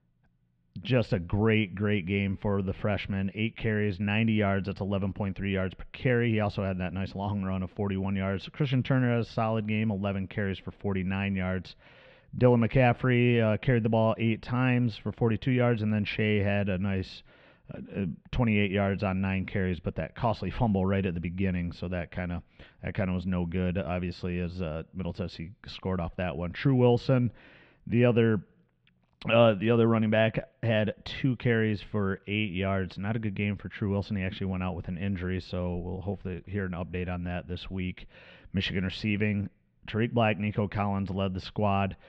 just a great great game for the freshman. Eight carries, ninety yards. That's eleven point three yards per carry. He also had that nice long run of forty one yards. Christian Turner has a solid game. Eleven carries for forty nine yards. Dylan McCaffrey uh, carried the ball eight times for forty two yards, and then Shea had a nice. 28 yards on nine carries, but that costly fumble right at the beginning. So that kind of, that kind of was no good. Obviously, as uh, Middle Tennessee scored off that one. True Wilson, the other, uh, the other running back had two carries for eight yards. Not a good game for True Wilson. He actually went out with an injury, so we'll hopefully hear an update on that this week. Michigan receiving Tariq Black, Nico Collins led the squad.